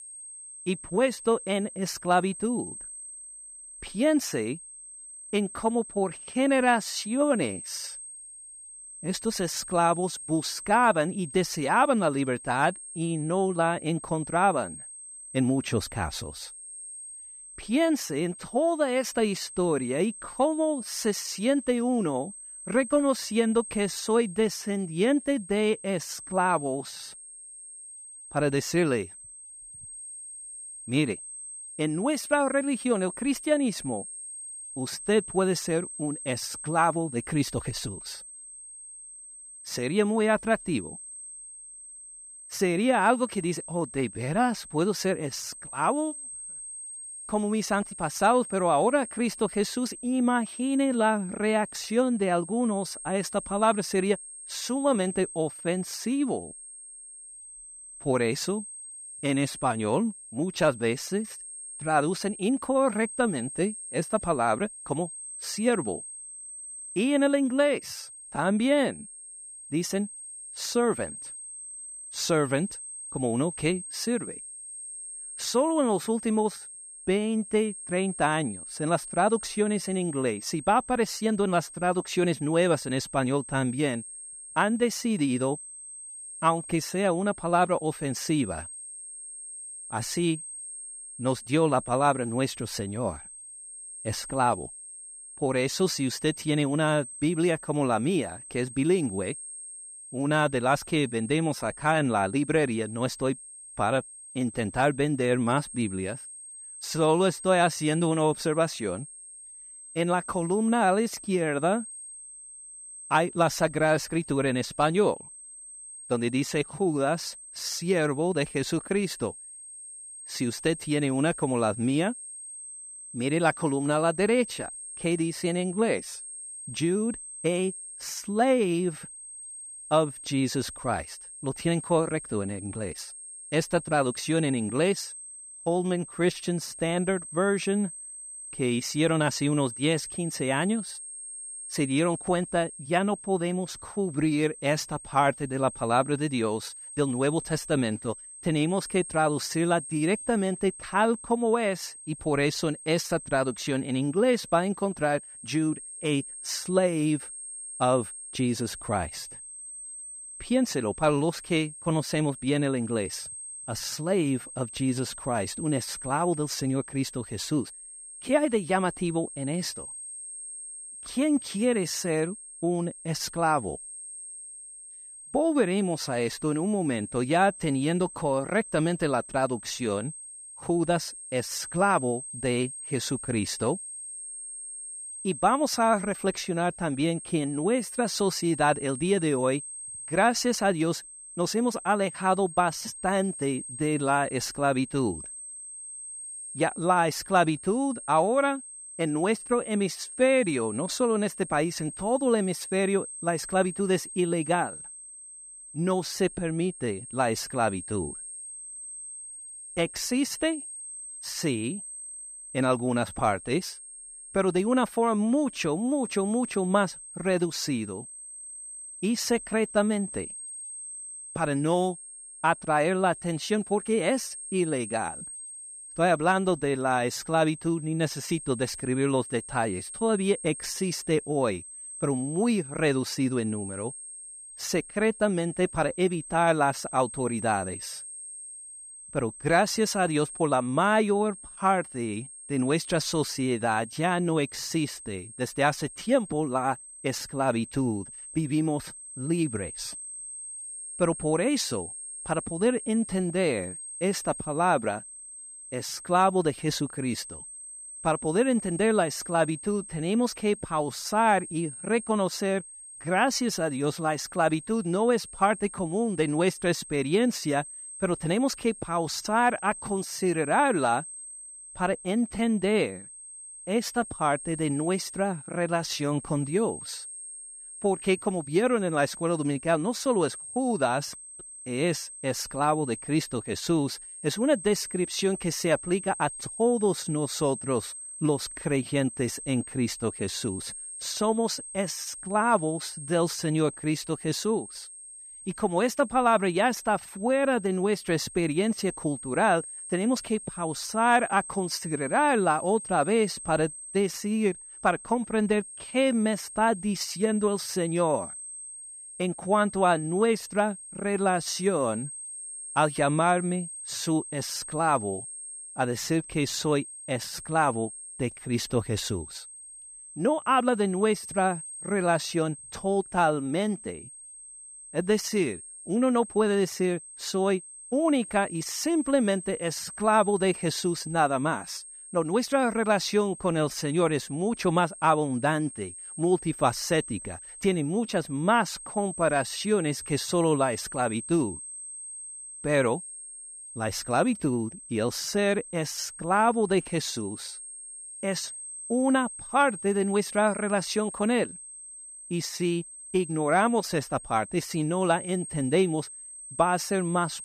y puesto en esclavitud. Piense en cómo por generaciones estos esclavos buscaban y deseaban la libertad y no la encontraban en muchos casos. Piense en toda esta historia y cómo se siente uno Reconociendo que soy descendiente de esclavos. Para decirle, mire, en nuestra religión, el cristianismo, usted puede ser un esclavo de Cristo Jesús. Sería muy atractivo. Sería algo que dice, oh, de veras, puedo ser esclavo. Como mis antepasados, pero ahora Cristo Jesús, imagine la reacción de algunos a esta palabra, sería sumamente ofensivo. Por eso, en español, muchas veces traducen incorrectamente esta palabra como siervo. Y en el inglés también dicen servant. Servant como uno que sirve. Solo en los últimos Veinte, treinta años, en las traducciones en inglés, y va apareciendo en las traducciones nuevas en español también, han decidido, aunque sea una palabra ofensiva, así nos dio la palabra nuestro Señor, esclavo. Por eso, si usted tiene una Biblia como la mía, que es bilingüe, una de las que vendemos acá en la librería, no estoy para intentar vender más Biblias. Solo estoy haciendo una observación. En la columna a la izquierda hay la Sagrada Escritura en español, donde dice Judas, siervo de Jesucristo. Si usted tiene una como la mía, mire la columna a la derecha. ¿Qué dice en inglés? Jude, a slave of Jesus Christ. Lo tienen correcto en inglés. Esta traducción en inglés... Holman Christian Standard Version que hicieron hace unos 10-15 años, se dieron cuenta ya no podemos cubrir esta parte de la palabra de Dios del Nuevo Testamento, tenemos que traducirla directamente tal como es, y por eso en esta traducción en inglés va a encontrar Jude a slave of Jesus Christ. Piénselo para los que conocemos bien el inglés. A slave of Jesus Christ, un esclavo del Señor Cristo Jesús. ¿Qué hay de llamativo en esto? ¿Quién quiere ser un esclavo? Volveremos a esto en un momento, ya teniendo correctamente la traducción, Judas, esclavo de Jesucristo. Y vamos a reflexionar también que en nuestra sociedad el día de hoy, gracias a Dios, nos hemos alejado bastante de la esclavitud. Ya la esclavitud ahora, en nuestro hemisferio, no solo en este país, en todo el hemisferio, la esclavitud es ilegal. No se permite la esclavitud. ¿Existe? Sí, en algunas partes, pero de una forma mucho, mucho, mucho más reducido y secretamente. Para no atraer la atención, porque es ilegal. Estoy hablando de la esclavitud, ni necesito describir los detalles. Todavía existe hoy, pero muy reducido en número, secretamente para evitar las autoridades. Pero gracias a Dios, por la mayor parte de nuestra sociedad, ya no existe desde hace tiempo la esclavitud. Vivimos libres. Pero por eso, para poder entender esta palabra, esclavo de Jesucristo, para poder entender la esclavitud, tenemos que pausar y reconocer, gracias a Dios, la esclavitud no es parte común de nuestra experiencia, pero tenemos que pausar a considerarla para entender esta parte de nuestra relación con Dios. Porque como vieron en la escuela dominical, no solo es Judas, es esclavo de Cristo Jesús, es una descripción que se aplica a todos nosotros los creyentes en Cristo Jesús. Somos esclavos del Señor Cristo Jesús. Y como esta palabra ya está fuera de nuestra experiencia cultural, tenemos que pausar a considerarla otra vez para decir para comprender qué me está diciendo el Señor en cuanto a nuestra relación al llamarme su esclavo, a decir que soy esclavo de Cristo Jesús. No habla de nuestra relación totalmente, es decir, uno no puede decir soy única y simplemente esclavo de Jesús nada más. No, nuestra relación con el Señor es mucho más abundante, multifacética, tiene muchas más comparaciones que solo la esclavitud. Pero la esclavitud y el ser esclavo de Jesús es una parte de nuestra relación con Él. Y si ignoramos esta parte, si no la entendemos, va a ser más